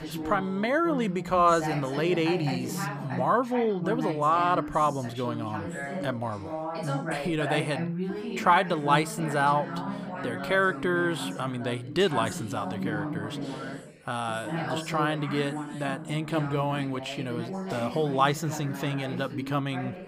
It was primarily because in the late 80s, Marvel, there was a lot of problems going on at Marvel. You know, they had tried to license out their characters. I mean, they did license out their characters, uh, just trying to get that income going, which, you know, the whole licensing thing ended up becoming.